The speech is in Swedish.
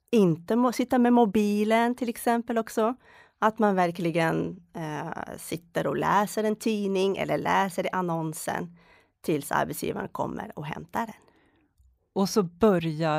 inte sitta med mobilen, till exempel. också, Att man verkligen eh, sitter och läser en tidning eller läser i annonsen tills arbetsgivaren kommer och hämtar den. Och så